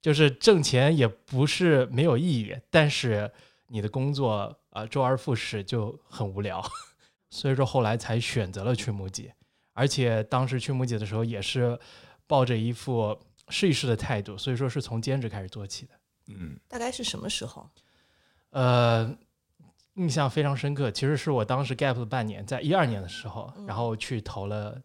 就是挣钱也不是没有意义，但是你的工作啊、呃，周而复始就很无聊，所以说后来才选择了去母集，而且当时去母集的时候也是抱着一副。试一试的态度，所以说是从兼职开始做起的。嗯，大概是什么时候？呃，印象非常深刻，其实是我当时 gap 了半年，在一二年的时候，嗯、然后去投